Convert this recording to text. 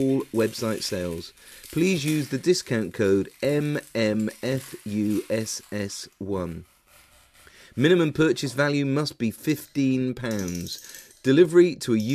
website sales. Please use the discount code MMFUSS1. Minimum purchase value must be fifteen pounds. Delivery to a